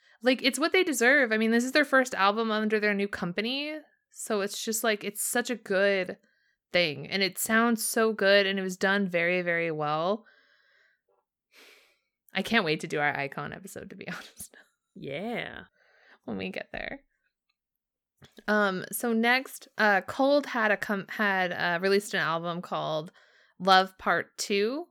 Like, it's what they deserve. I mean, this is their first album under their new company. So it's just like, it's such a good thing. And it sounds so good. And it was done very, very well. I can't wait to do our icon episode, to be honest. Yeah. When we get there. Um. So next, uh, Cold had a com- had uh released an album called Love Part Two.